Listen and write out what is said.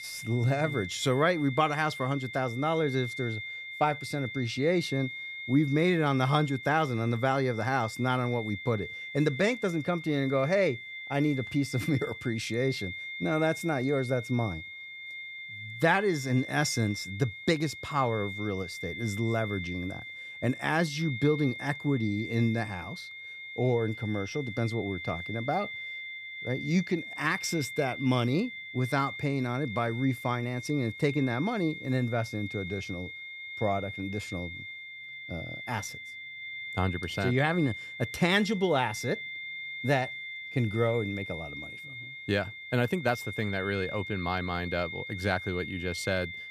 It's leverage. So, right, we bought a house for $100,000. If there's 5% appreciation, we've made it on the 100000 on the value of the house not on what we put it and the bank doesn't come to you and go hey i need a piece of your appreciation no that's not yours that's mine that is in essence the biggest power of real estate is leveraging that and as you're building equity in the house or in commercial depends what we're talking about right you can access that money without paying on it by refinancing and taking that money and investing into additional product and additional uh, assets 100% so you're having a, a tangible asset that can grow and make a lot of money from you. yeah and i think that's the thing that really opened my mind up exactly what you just said